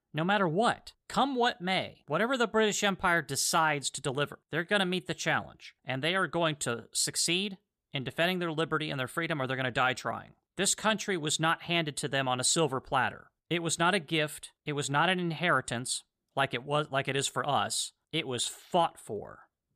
no matter what come what may whatever the british empire decides to deliver they're going to meet the challenge and they are going to succeed in defending their liberty and their freedom or they're going to die trying this country was not handed to them on a silver platter it was not a gift it was not an inheritance like it was like it is for us it was fought for